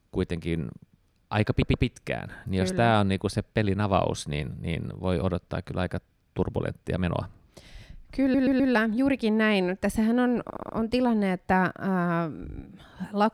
kuitenkin aika pitkään. Niin jos tämä on niinku se pelin avaus, niin, niin voi odottaa kyllä aika turbulenttia menoa. Kyllä, juurikin näin. Tässähän on, on tilanne, että ä,